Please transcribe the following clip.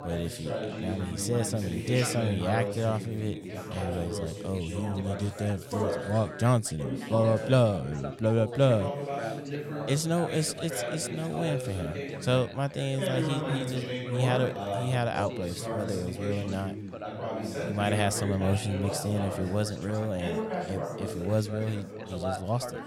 But if he now that he said something, he did something, he acted off of it everybody's like oh he only did that if it was rock johnson or blah blah blah blah blah blah it's no it's, it's it's no win for him so my thing is like he he just he had a he had an outburst whether it was real or not he might have had some emotions mixed in if it wasn't real and it, if it was real he he just lost it